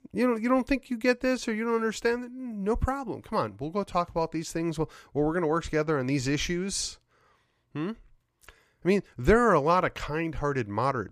you don't you don't think you get this or you don't understand it? no problem come on we'll go talk about these things well, well we're going to work together on these issues hmm? i mean there are a lot of kind hearted